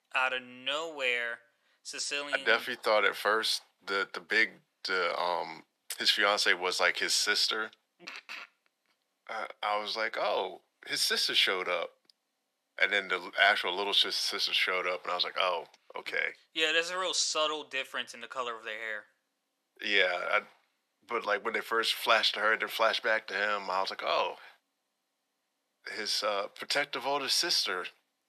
out of nowhere Sicilian I definitely thought at first that the big the, um his fiance was like his sister. I, I was like, "Oh, his sister showed up." And then the actual little sister showed up and I was like, "Oh, okay." Yeah, there's a real subtle difference in the color of their hair. Yeah, I but like when they first flashed to her and then flashed back to him, I was like, Oh, his uh, protective older sister